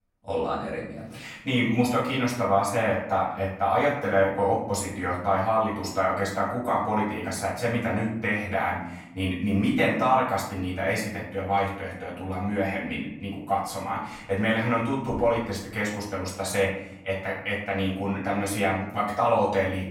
ollaan eri mieltä. Niin, musta on kiinnostavaa se, että, että ajatteleeko oppositio tai hallitus tai oikeastaan kukaan politiikassa, että se mitä nyt tehdään, niin, niin miten tarkasti niitä esitettyjä vaihtoehtoja tullaan myöhemmin niin kuin katsomaan. Et meillähän on tuttu poliittisesta keskustelusta se, että, että niin tämmöisiä vaikka talouteen